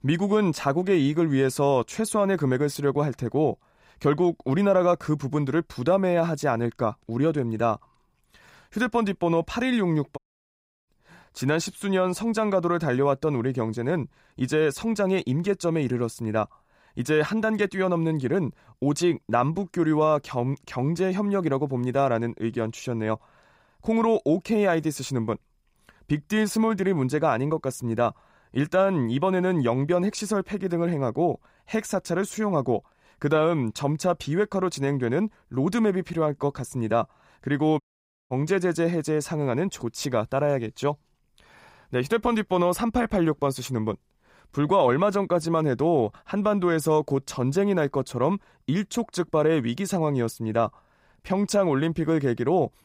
미국은 자국의 이익을 위해서 최소한의 금액을 쓰려고 할 테고 결국 우리나라가 그 부분들을 부담해야 하지 않을까 우려됩니다. 휴대폰 뒷번호 8166번 지난 10수년 성장 가도를 달려왔던 우리 경제는 이제 성장의 임계점에 이르렀습니다. 이제 한 단계 뛰어넘는 길은 오직 남북교류와 경제협력이라고 경제 봅니다. 라는 의견 주셨네요. 콩으로 OK ID 쓰시는 분, 빅딜 스몰딜이 문제가 아닌 것 같습니다. 일단 이번에는 영변 핵시설 폐기 등을 행하고 핵 사찰을 수용하고 그다음 점차 비핵화로 진행되는 로드맵이 필요할 것 같습니다. 그리고 경제 제재 해제에 상응하는 조치가 따라야겠죠. 네, 휴대폰 뒷번호 3886번 쓰시는 분. 불과 얼마 전까지만 해도 한반도에서 곧 전쟁이 날 것처럼 일촉즉발의 위기 상황이었습니다. 평창 올림픽을 계기로